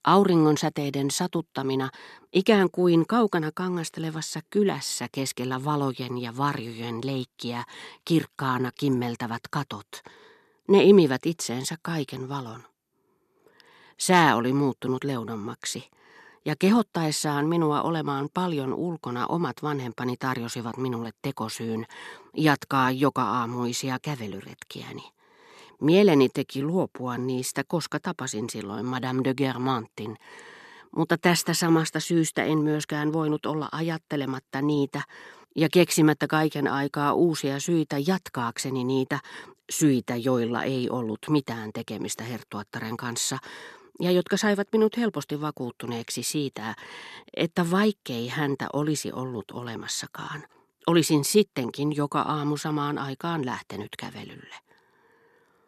auringon säteiden satuttamina, ikään kuin kaukana kangastelevassa kylässä keskellä valojen ja varjojen leikkiä kirkkaana kimmeltävät katot. Ne imivät itseensä kaiken valon. Sää oli muuttunut leudommaksi, ja kehottaessaan minua olemaan paljon ulkona omat vanhempani tarjosivat minulle tekosyyn jatkaa joka aamuisia kävelyretkiäni. Mieleni teki luopua niistä, koska tapasin silloin Madame de Germantin. Mutta tästä samasta syystä en myöskään voinut olla ajattelematta niitä ja keksimättä kaiken aikaa uusia syitä jatkaakseni niitä syitä, joilla ei ollut mitään tekemistä Herttuattaren kanssa – ja jotka saivat minut helposti vakuuttuneeksi siitä, että vaikkei häntä olisi ollut olemassakaan, olisin sittenkin joka aamu samaan aikaan lähtenyt kävelylle.